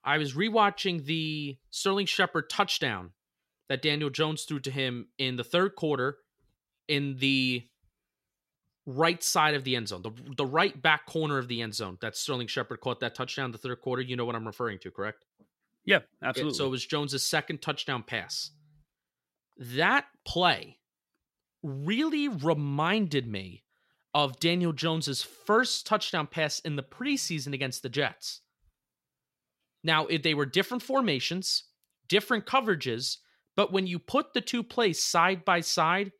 I was rewatching the Sterling Shepard touchdown that Daniel Jones threw to him in the third quarter in the. Right side of the end zone, the, the right back corner of the end zone that Sterling Shepard caught that touchdown in the third quarter. You know what I'm referring to, correct? Yeah, absolutely. Yeah, so it was Jones's second touchdown pass. That play really reminded me of Daniel Jones's first touchdown pass in the preseason against the Jets. Now, if they were different formations, different coverages, but when you put the two plays side by side,